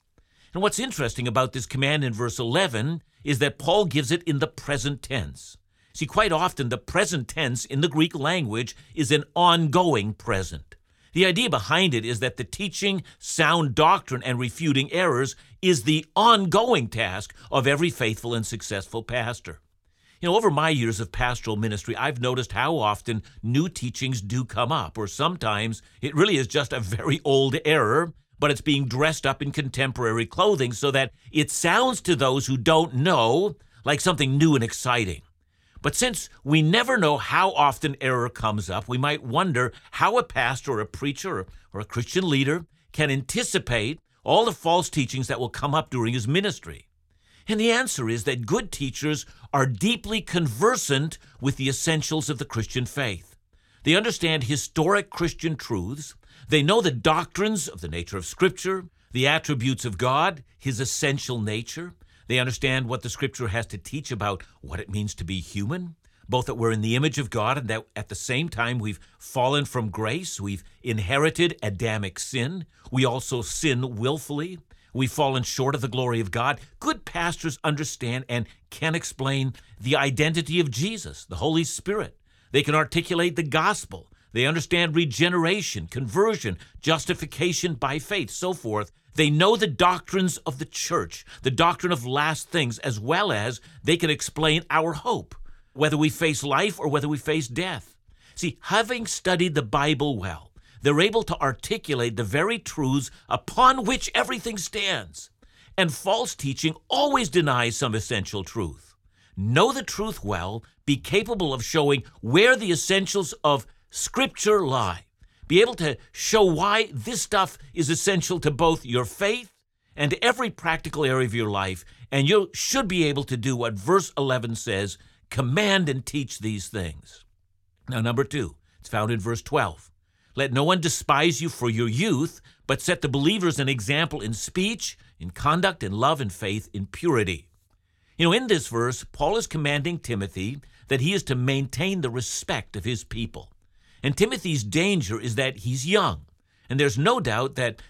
And what's interesting about this command in verse 11 is that Paul gives it in the present tense. See, quite often the present tense in the Greek language is an ongoing present. The idea behind it is that the teaching, sound doctrine, and refuting errors is the ongoing task of every faithful and successful pastor. You know, over my years of pastoral ministry, I've noticed how often new teachings do come up, or sometimes it really is just a very old error, but it's being dressed up in contemporary clothing so that it sounds to those who don't know like something new and exciting. But since we never know how often error comes up, we might wonder how a pastor or a preacher or a Christian leader can anticipate all the false teachings that will come up during his ministry. And the answer is that good teachers are deeply conversant with the essentials of the Christian faith. They understand historic Christian truths, they know the doctrines of the nature of Scripture, the attributes of God, his essential nature. They understand what the scripture has to teach about what it means to be human, both that we're in the image of God and that at the same time we've fallen from grace, we've inherited Adamic sin, we also sin willfully, we've fallen short of the glory of God. Good pastors understand and can explain the identity of Jesus, the Holy Spirit. They can articulate the gospel. They understand regeneration, conversion, justification by faith, so forth. They know the doctrines of the church, the doctrine of last things, as well as they can explain our hope, whether we face life or whether we face death. See, having studied the Bible well, they're able to articulate the very truths upon which everything stands. And false teaching always denies some essential truth. Know the truth well, be capable of showing where the essentials of Scripture lie. Be able to show why this stuff is essential to both your faith and every practical area of your life, and you should be able to do what verse 11 says command and teach these things. Now, number two, it's found in verse 12. Let no one despise you for your youth, but set the believers an example in speech, in conduct, in love, in faith, in purity. You know, in this verse, Paul is commanding Timothy that he is to maintain the respect of his people. And Timothy's danger is that he's young. And there's no doubt that